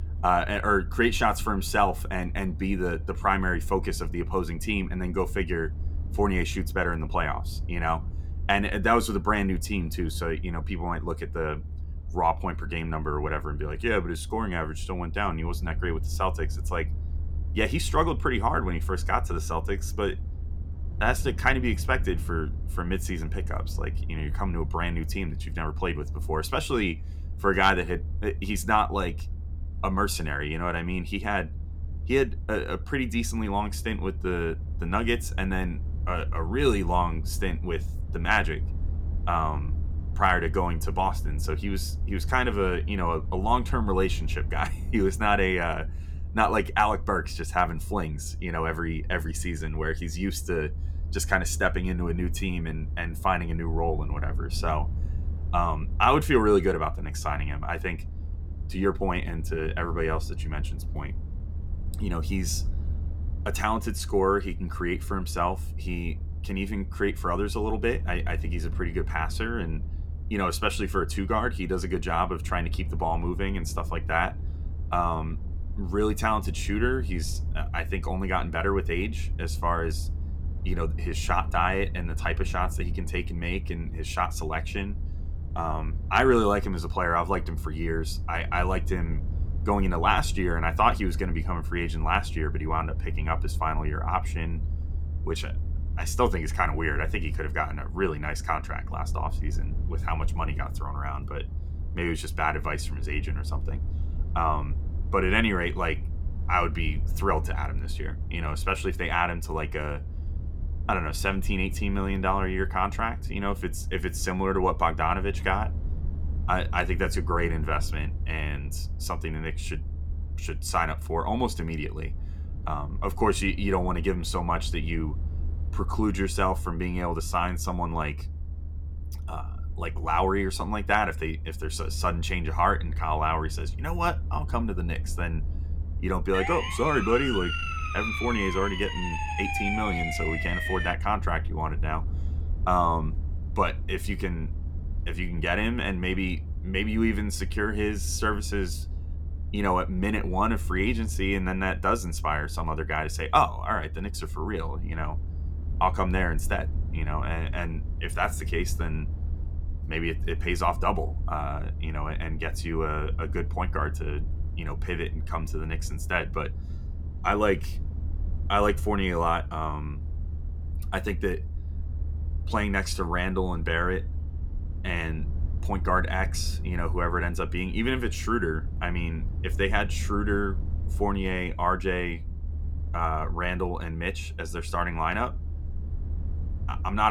uh or create shots for himself and and be the the primary focus of the opposing team and then go figure Fournier shoots better in the playoffs you know and that was with a brand new team too so you know people might look at the raw point per game number or whatever and be like, yeah, but his scoring average still went down. And he wasn't that great with the Celtics. It's like, yeah, he struggled pretty hard when he first got to the Celtics, but that's to kind of be expected for for mid season pickups. Like, you know, you're coming to a brand new team that you've never played with before, especially for a guy that had he's not like a mercenary. You know what I mean? He had he had a, a pretty decently long stint with the, the Nuggets and then a a really long stint with the Magic. Um Prior to going to Boston, so he was he was kind of a you know a, a long term relationship guy. he was not a uh, not like Alec Burks just having flings, you know every every season where he's used to just kind of stepping into a new team and and finding a new role and whatever. So um, I would feel really good about the next signing him. I think to your point and to everybody else that you mentioned's point, you know he's a talented scorer. He can create for himself. He can even create for others a little bit. I, I think he's a pretty good passer and. You know, especially for a two guard, he does a good job of trying to keep the ball moving and stuff like that. Um, really talented shooter. He's, I think, only gotten better with age as far as, you know, his shot diet and the type of shots that he can take and make and his shot selection. Um, I really like him as a player. I've liked him for years. I, I liked him going into last year and I thought he was going to become a free agent last year, but he wound up picking up his final year option, which I, I still think it's kind of weird. I think he could have gotten a really nice contract last offseason with how much money got thrown around, but maybe it was just bad advice from his agent or something. Um, but at any rate, like I would be thrilled to add him this year, you know, especially if they add him to like a, I don't know, 17, $18 million a year contract. You know, if it's, if it's similar to what Bogdanovich got, I, I think that's a great investment and something the Nick should, should sign up for almost immediately. Um, of course you, you don't want to give him so much that you, preclude yourself from being able to sign someone like uh like Lowry or something like that. If they if there's a sudden change of heart and Kyle Lowry says, you know what? I'll come to the Knicks, then you don't be like, Oh, sorry, buddy. Like Evan Fournier is already getting 18 million, so we can't afford that contract you wanted now. Um, but if you can if you can get him and maybe maybe you even secure his services, you know, at minute one of free agency. And then that does inspire some other guy to say, Oh, all right, the Knicks are for real, you know. I'll come there instead, you know, and, and if that's the case, then maybe it, it pays off double, uh, you know, and gets you a, a good point guard to, you know, pivot and come to the Knicks instead. But I like, I like Fournier a lot. Um, I think that playing next to Randall and Barrett and point guard X, you know, whoever it ends up being, even if it's Schroeder, I mean, if they had Schroeder, Fournier, RJ, uh, Randall, and Mitch as their starting lineup, I'm not